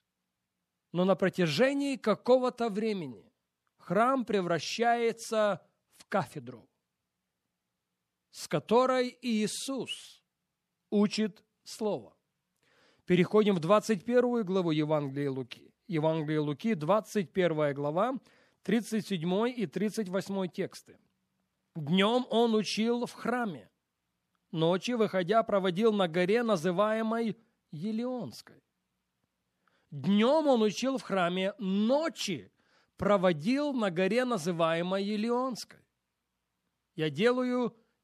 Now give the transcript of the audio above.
Но на протяжении какого-то времени храм превращается в кафедру с которой Иисус учит Слово. Переходим в 21 главу Евангелия Луки. Евангелие Луки, 21 глава, 37 и 38 тексты. «Днем Он учил в храме, ночи, выходя, проводил на горе, называемой Елеонской. Днем Он учил в храме, ночи проводил на горе, называемой Елеонской. Я делаю